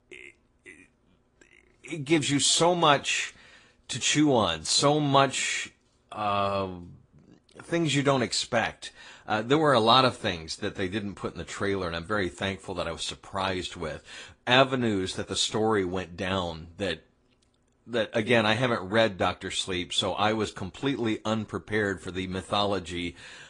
it, it gives you so much to chew on, so much. Uh, things you don't expect uh, there were a lot of things that they didn't put in the trailer and i'm very thankful that i was surprised with avenues that the story went down that that again i haven't read dr sleep so i was completely unprepared for the mythology